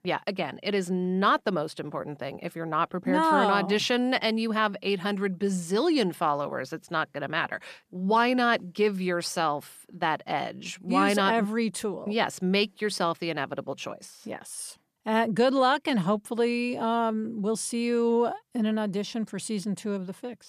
yeah again it is not the most important thing if you're not prepared no. for an audition and you have 800 bazillion followers it's not gonna matter why not give yourself that edge why Use not every tool yes make yourself the inevitable choice yes uh, good luck and hopefully um, we'll see you in an audition for season two of the fix